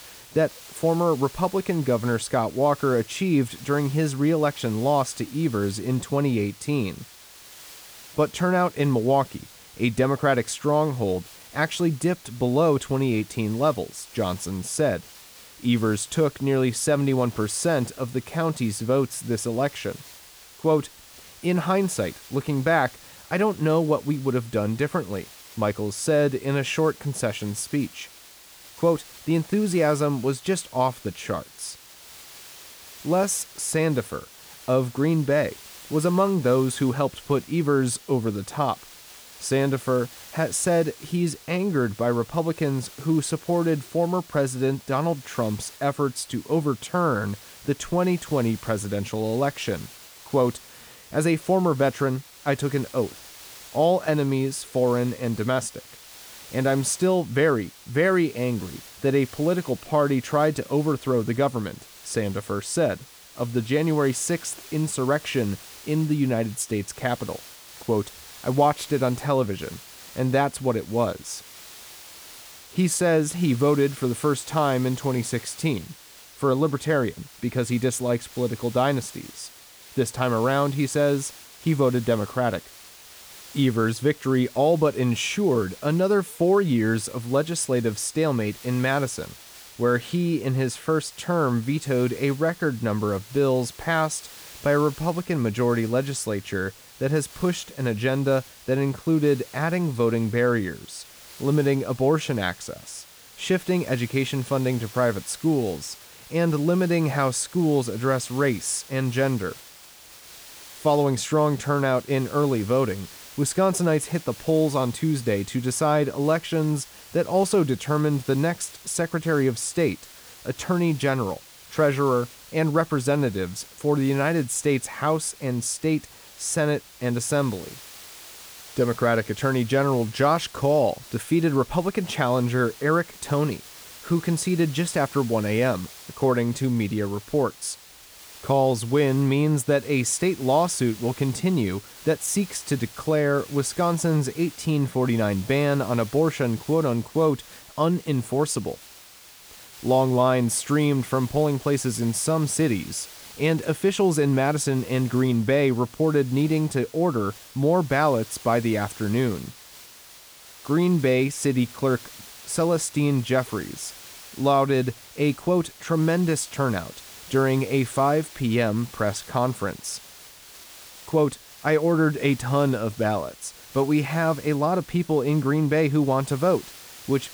that former Republican Governor Scott Walker achieved during his reelection loss to Evers in 2018. But turnout in Milwaukee, a Democratic stronghold, actually dipped below 2018 levels, Johnson said. Evers took nearly 71% of the county's votes this election. Quote In hindsight, looking back, I don't know what we would have done differently, Michaels said in a short concession speech. Quote, the enthusiasm was just off the charts. Les Sandifer of Green Bay was among those who helped put Evers over the top. Sandifer ha- said he's angered by Republicans who supported former President Donald Trump's efforts to overturn the 2020 presidential election. Quote, as a former veteran, I took an oath, all enemies, foreign and domestic. And I'm still very, very angry that a political party tried to overthrow the government, Sandifer said, of the January 6th insurrection in the United States Capitol. Quote, I watched it on television, and that's what it was. He says he voted for the first time in 2016 for a libertarian because he dislikes political dynasties. This time around, he says, he voted Democratic. Evers' victory all but ensured another four years of legislative stalemate in Madison, where he, in his first term, vetoed a record number of bills passed by a Republican majority legislature that has pushed an agenda that included adding voting barriers, limiting abortion access, shifting education funding to private schools, and limiting how schools address race and gender. Following strong turnout in early voting, Wisconsinites hit the polls on Tuesday to decide elections that also determined the next Secretary of State, Attorney General, Treasurer, and Representatives for the United States House and State Senate and Assembly. Democratic Attorney General Josh Call defeated Republican challenger Eric Toney, who conceded just after 1 a.m., according to media reports call's win means that a state lawsuit will continue that seeks to declare wisconsin's 1849 ban on abortion unenforceable long lines streamed from polling places in some cities and officials in madison and green bay reported needing to order more ballots by the afternoon green bay city clerk celestine jeffries lauded a quote tremendous turnout. During a 5 p.m. press conference, Quote, I ordered a ton of ballots, but we have a lot of people in Green Bay who want to vote, which